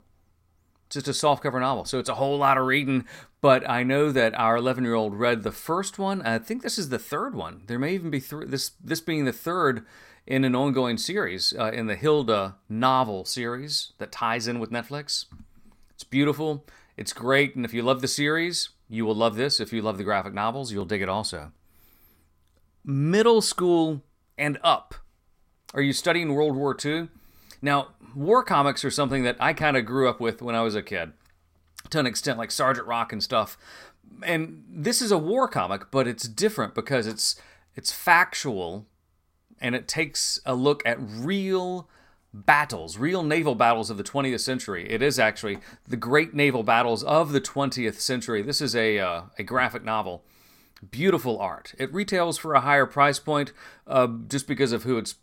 just a soft cover novel so it's a whole lot of reading but i know that our 11 year old read the first one i think this is the third one there may even be th- this, this being the third in an ongoing series uh, in the hilda novel series that ties in with netflix it's beautiful it's great and if you love the series you will love this if you love the graphic novels you'll dig it also middle school and up are you studying world war ii now, war comics are something that I kind of grew up with when I was a kid to an extent, like Sergeant Rock and stuff. And this is a war comic, but it's different because it's, it's factual and it takes a look at real battles, real naval battles of the 20th century. It is actually the great naval battles of the 20th century. This is a, uh, a graphic novel. Beautiful art. It retails for a higher price point, uh, just because of who it's